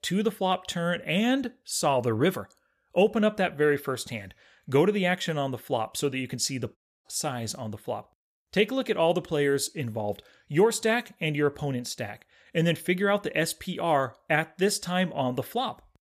to the flop turn and saw the river. Open up that very first hand. Go to the action on the flop so that you can see the size on the flop. Take a look at all the players involved, your stack and your opponent's stack, and then figure out the SPR at this time on the flop.